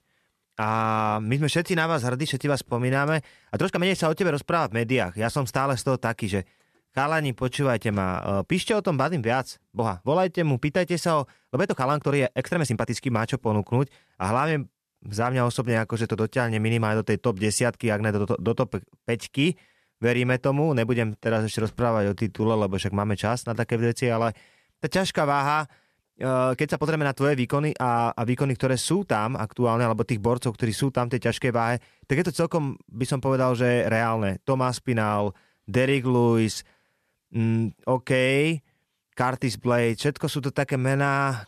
a my sme všetci na vás hrdí, všetci vás spomíname a troška menej sa o tebe rozpráva v médiách. Ja som stále z toho taký, že chalani, počúvajte ma, píšte o tom, badím viac, boha, volajte mu, pýtajte sa o lebo je to chalan, ktorý je extrémne sympatický, má čo ponúknuť a hlavne za mňa osobne, že akože to dotiaľne minimálne do tej top desiatky, ak ne do, to, do, top 5. veríme tomu, nebudem teraz ešte rozprávať o titule, lebo však máme čas na také veci, ale tá ťažká váha, keď sa pozrieme na tvoje výkony a, výkony, ktoré sú tam aktuálne, alebo tých borcov, ktorí sú tam, tie ťažké váhe, tak je to celkom, by som povedal, že reálne. Tomás Pinal, Derrick Lewis, mm, OK, Curtis Blade, všetko sú to také mená.